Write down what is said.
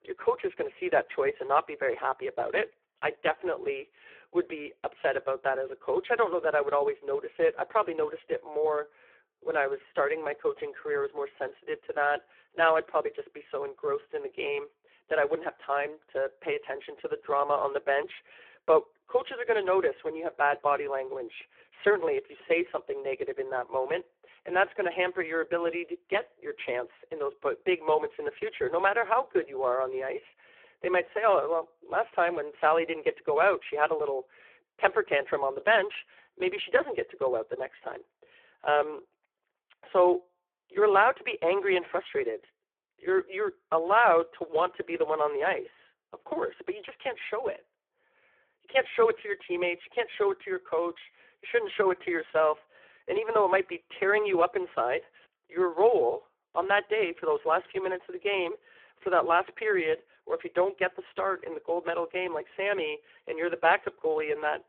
your coach is going to see that choice and not be very happy about it. I definitely would be upset about that as a coach. I don't know that I would always notice it. I probably noticed it more when i was starting my coaching career I was more sensitive to that now i'd probably just be so engrossed in the game that i wouldn't have time to pay attention to the drama on the bench but coaches are going to notice when you have bad body language certainly if you say something negative in that moment and that's going to hamper your ability to get your chance in those big moments in the future no matter how good you are on the ice they might say oh well last time when sally didn't get to go out she had a little temper tantrum on the bench maybe she doesn't get to go out the next time um so you're allowed to be angry and frustrated you' you're allowed to want to be the one on the ice of course, but you just can't show it you can't show it to your teammates you can't show it to your coach you shouldn't show it to yourself and even though it might be tearing you up inside your role on that day for those last few minutes of the game for that last period or if you don't get the start in the gold medal game like Sammy and you're the backup goalie in that,